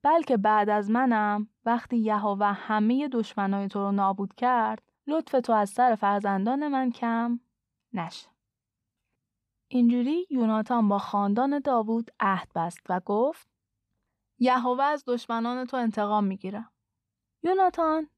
بلکه بعد از منم وقتی یهوه همه دشمنای تو رو نابود کرد لطف تو از سر فرزندان من کم نشه. اینجوری یوناتان با خاندان داوود عهد بست و گفت یهوه از دشمنان تو انتقام میگیره. یوناتان